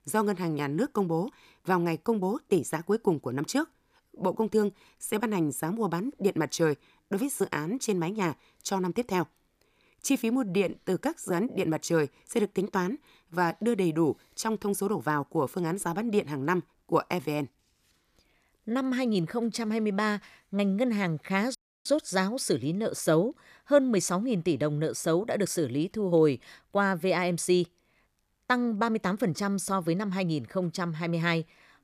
do ngân hàng nhà nước công bố vào ngày công bố tỷ giá cuối cùng của năm trước bộ công thương sẽ ban hành giá mua bán điện mặt trời đối với dự án trên mái nhà cho năm tiếp theo chi phí mua điện từ các dự án điện mặt trời sẽ được tính toán và đưa đầy đủ trong thông số đổ vào của phương án giá bán điện hàng năm của evn năm 2023, ngành ngân hàng khá rốt ráo xử lý nợ xấu. Hơn 16.000 tỷ đồng nợ xấu đã được xử lý thu hồi qua VAMC, tăng 38% so với năm